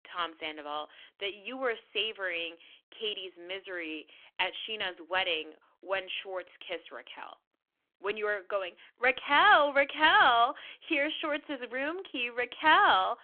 Tom Sandoval that you were savoring Katie's misery at Sheena's wedding when Schwartz kissed Raquel. When you were going, Raquel, Raquel, here's Shorts' room key, Raquel.